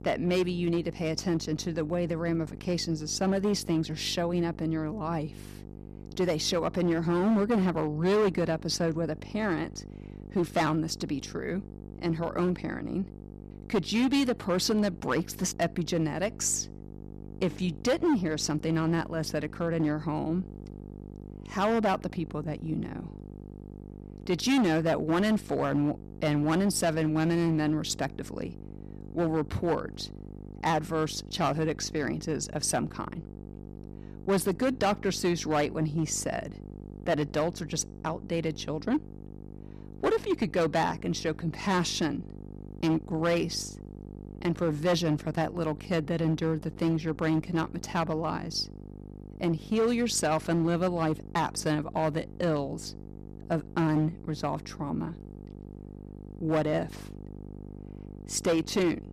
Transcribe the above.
that maybe you need to pay attention to the way the ramifications of some of these things are showing up in your life. Do they show up in your home? We're gonna have a really good episode with a parent who found this to be true. And her own parenting, could you be the person that breaks this epigenetics? If you didn't hear something on that list that occurred in your home, how about the people that you know? Did you know that one in four and, and one in seven women and men, respectively, will report adverse childhood experiences of some kind? Was the good Dr. Seuss right when he said that adults are just outdated children? What if you could go back and show compassion and grace and provision for that little kid that endured the things your brain cannot metabolize and heal yourself and live a life absent of all the ills of unresolved trauma? What if? Stay tuned